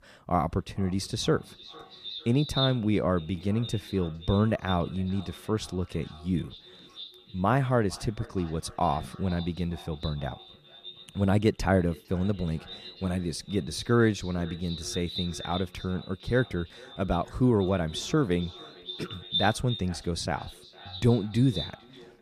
our opportunities to serve. Anytime we are beginning to feel burned out, you need to first look at you. My heart is typically what's off when I begin to feel burned out. When I get tired of filling the blank, when I just get discouraged, when I begin to say things out of turn or character about who or what I'm serving, that's when things go south. Don't do that.